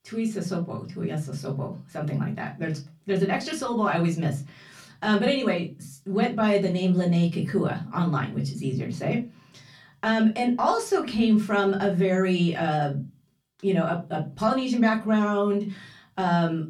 Tuisa Sopo, Sopo, something like that. There's, there's an extra syllable I always miss. Um, but anyway, went by the name Lene Kikua online, which is easier to say. Um, and also came from a very, uh, you know, a, a Polynesian background, um,